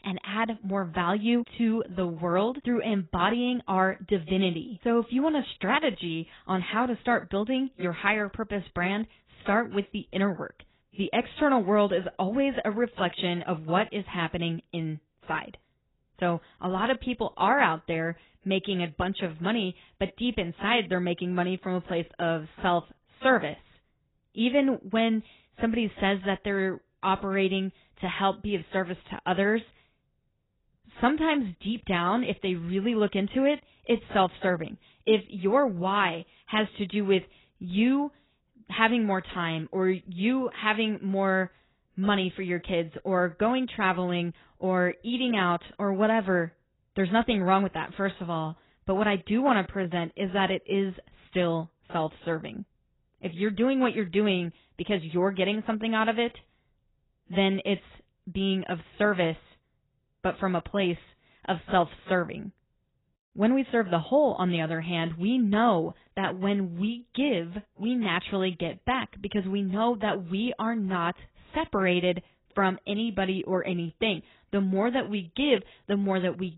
and add more value to the world through embodying our divinity. So if you want a strategy on how to start building your higher purpose brand, start with the inner work. The external world is always a reflection of what is happening inside. So, a lot of people are out there making a bunch of money, but deep inside, they're making money from a place of self service. Even when somebody says that they're operating to help be of service to others, sometimes deep down, if they really look into it, it's self serving. If your why has to do with you having more time or you having more. Money for your kids, or going traveling, or eating out, or whatever. There's nothing wrong with that, first of all. But what I do want to present is that it is still self serving. If you're doing what you're doing because you're getting something out of it, then it's being of service, but from a place of self serving. When we serve the whole on the other hand we know that when we give we naturally get back because we know that we are not separated from anybody or anything the more that we give the more that we